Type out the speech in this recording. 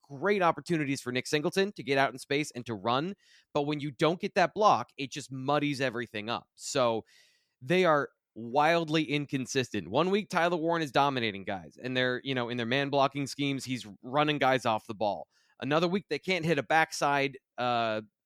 great opportunities for Nick Singleton to get out in space and to run. But when you don't get that block, it just muddies everything up. So they are wildly inconsistent. One week Tyler Warren is dominating guys and they're, you know, in their man blocking schemes, he's running guys off the ball. Another week they can't hit a backside uh